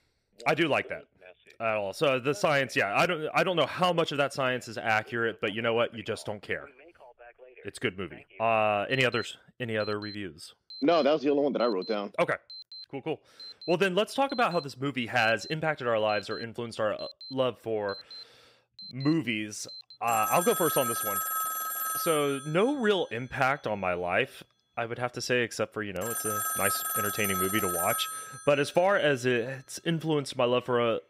I do like that, at uh, all. So the science, yeah. I don't. I don't know how much of that science is accurate, but you know what? You just don't care. It's a good movie. Uh, any others? Any other reviews? No, that was the only one that I wrote down. Okay, cool, cool. Well, then let's talk about how this movie has impacted our lives or influenced our love for movies. Uh, I'll go first on this one. So no real impact on my life. I would have to say, except for, you know, it's a nice, entertaining movie to watch. But as far as it's influenced my love for uh,